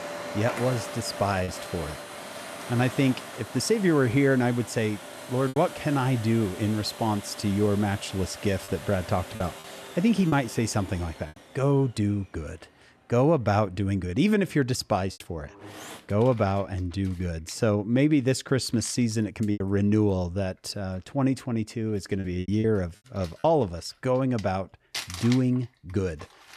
yet was despised for it. And I think if the Savior were here, and I would say, Lord, what can I do in response to your matchless gift that Brad talked about? I think he might say something like that Go do good. Go about doing good, even if you're despised for it. Go about and do good. So maybe this Christmas season, it can be a renewal that uh, 2022 is going to be a year of, of all of us going about doing good.